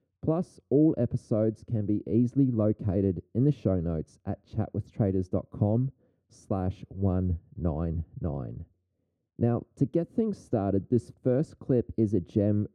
plus all episodes can be easily located in the show notes at chatwithtraders.com slash 199 now to get things started, this first clip is a gem